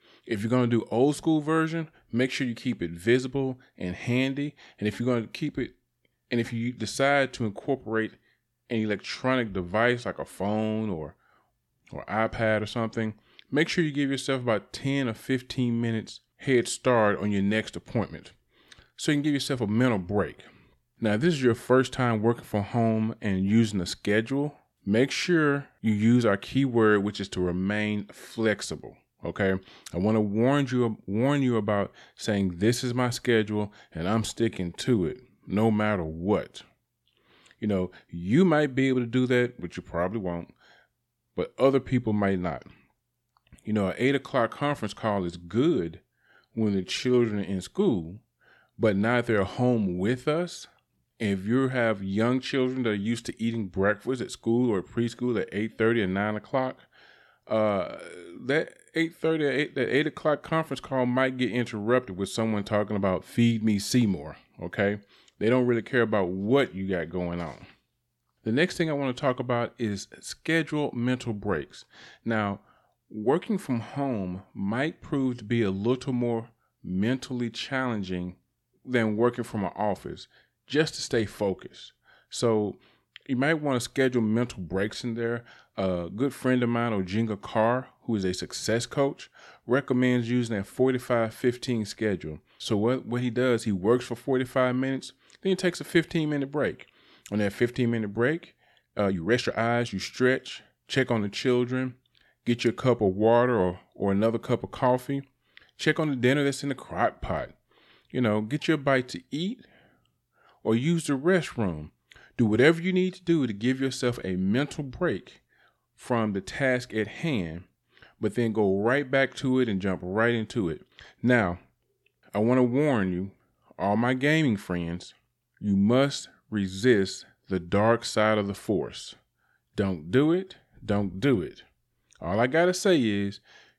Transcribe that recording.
If you're going to do old school version, make sure you keep it visible and handy. And if you're going to keep it and if you decide to incorporate an electronic device like a phone or or iPad or something, make sure you give yourself about 10 or 15 minutes head start on your next appointment so you can give yourself a mental break. Now, this is your first time working from home and using a schedule. Make sure you use our keyword, which is to remain flexible. Okay, I want to warn you, warn you about saying this is my schedule and I'm sticking to it no matter what. You know, you might be able to do that, but you probably won't. But other people might not. You know, an eight o'clock conference call is good when the children are in school, but not they're home with us if you have young children that are used to eating breakfast at school or preschool at 8.30 or 9 o'clock uh, that 8.30 or 8 o'clock conference call might get interrupted with someone talking about feed me seymour okay they don't really care about what you got going on the next thing i want to talk about is schedule mental breaks now working from home might prove to be a little more mentally challenging than working from an office just to stay focused so you might want to schedule mental breaks in there a good friend of mine or Carr, who is a success coach recommends using that 45-15 schedule so what, what he does he works for 45 minutes then he takes a 15 minute break on that 15 minute break uh, you rest your eyes you stretch check on the children get your cup of water or, or another cup of coffee check on the dinner that's in the crock pot you know get your bite to eat or use the restroom. Do whatever you need to do to give yourself a mental break from the task at hand, but then go right back to it and jump right into it. Now, I want to warn you, all my gaming friends, you must resist the dark side of the force. Don't do it, don't do it. All I gotta say is